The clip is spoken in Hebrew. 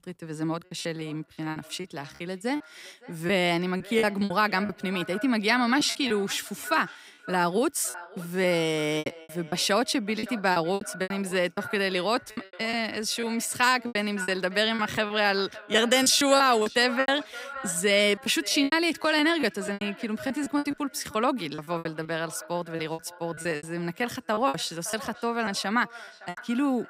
וזה מאוד קשה לי מבחינה נפשית להכיל את זה, ואני מגיעה גמורה גם בפנימית. הייתי מגיעה ממש כאילו שפופה לערוץ. ו, ובשעות שביליתי בערוץ, בין אם זה תוך כדי לראות אה, איזשהו משחק, בין אם זה לדבר עם החבר'ה על ירדן שואה או וואטאבר, זה פשוט שינה לי את כל האנרגיות. אז אני, כאילו מבחינתי זה כמו טיפול פסיכולוגי לבוא ולדבר על ספורט ולראות ספורט, זה, זה מנקה לך את הראש, זה עושה לך טוב על הנשמה. אז כאילו,